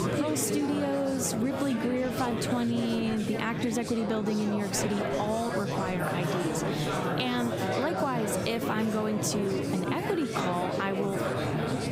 pearl studios ripley greer 520 the actors equity building in new york city all require ids and Likewise, if I'm going to an equity call, I will